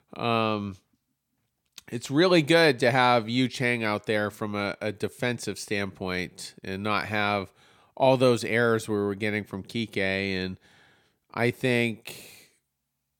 Um, it's really good to have Yu Chang out there from a, a defensive standpoint and not have all those errors we were getting from Kike. And I think.